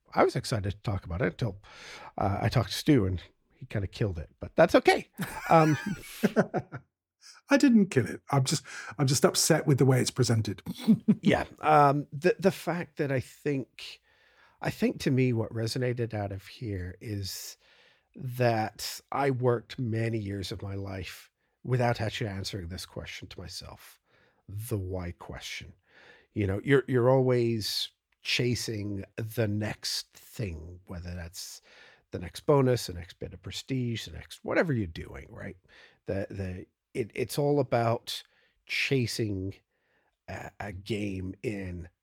I was excited to talk about it until uh, I talked to Stu and he kind of killed it. But that's okay. um, I didn't kill it. I'm just I'm just upset with the way it's presented. yeah. Um, the the fact that I think I think to me what resonated out of here is that I worked many years of my life without actually answering this question to myself. The why question. You know, you're you're always chasing the next thing, whether that's the next bonus, the next bit of prestige, the next whatever you're doing, right? The the it, it's all about chasing a, a game in